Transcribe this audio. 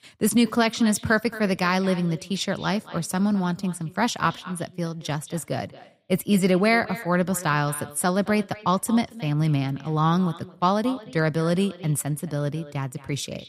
This new collection is perfect for the guy living the t-shirt life or someone wanting some fresh options that feel just as good. It's easy to wear affordable styles that celebrate the ultimate family man along with the quality, durability, and sensibility dads